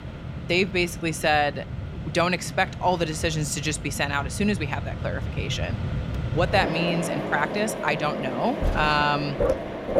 They've basically said, don't expect all the decisions to just be sent out as soon as we have that clarification. What that means in practice, I don't know. Um,